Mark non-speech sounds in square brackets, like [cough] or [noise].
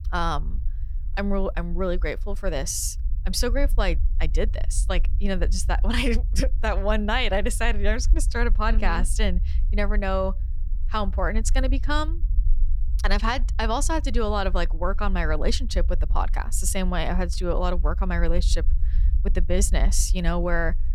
um i'm real i'm really grateful for this i'm so grateful I, I did this like you know that just that when i [laughs] that one night i decided i was going to start a podcast mm-hmm. and you never know how important it's going to become and i've had i've also had to do a lot of like work on my relationship with the podcast the same way i had to do a lot of work on my relationship with the business you know where